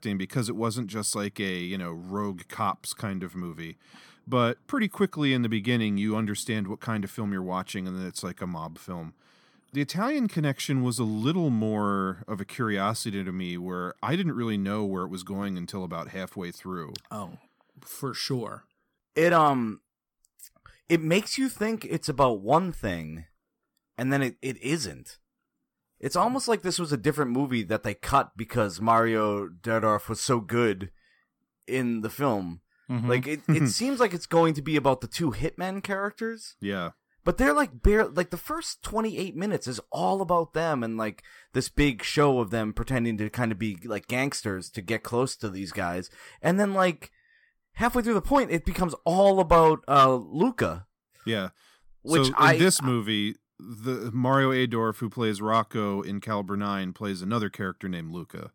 because it wasn't just like a you know rogue cops kind of movie but pretty quickly in the beginning you understand what kind of film you're watching and then it's like a mob film the Italian Connection was a little more of a curiosity to me where I didn't really know where it was going until about halfway through. Oh, for sure. It um it makes you think it's about one thing and then it, it isn't. It's almost like this was a different movie that they cut because Mario Dødorf was so good in the film. Mm-hmm. Like it it seems like it's going to be about the two hitman characters. Yeah but they're like bare like the first 28 minutes is all about them and like this big show of them pretending to kind of be like gangsters to get close to these guys and then like halfway through the point it becomes all about uh luca yeah which so I, in this I, movie the mario adorf who plays rocco in caliber 9 plays another character named luca